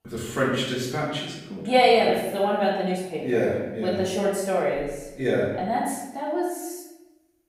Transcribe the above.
The French Dispatch, is it called? Yeah, yeah, yeah. The, the one about the newspaper. Yeah, yeah. With the short stories. Yeah. And that's, that was...